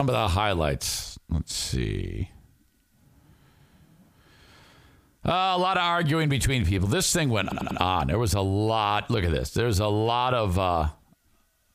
of the highlights. let's see uh, a lot of arguing between people. This thing went on. There was a lot look at this. there's a lot of uh